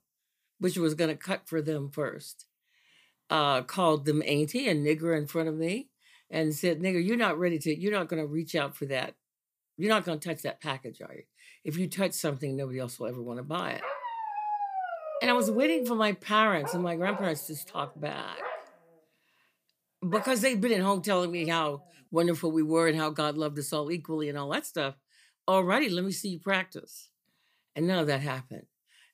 which was going to cut for them first. Uh Called them "ainty" and "nigger" in front of me, and said, "Nigger, you're not ready to. You're not going to reach out for that. You're not going to touch that package, are you? If you touch something, nobody else will ever want to buy it." and i was waiting for my parents and my grandparents to talk back because they'd been at home telling me how wonderful we were and how god loved us all equally and all that stuff all righty let me see you practice and none of that happened